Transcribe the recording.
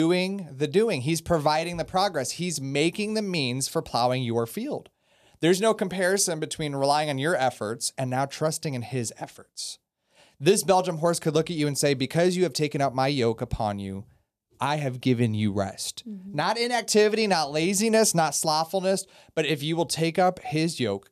the doing. He's providing the progress. He's making the means for plowing your field. There's no comparison between relying on your efforts and now trusting in his efforts. This Belgium horse could look at you and say, Because you have taken up my yoke upon you, I have given you rest. Mm-hmm. Not inactivity, not laziness, not slothfulness, but if you will take up his yoke,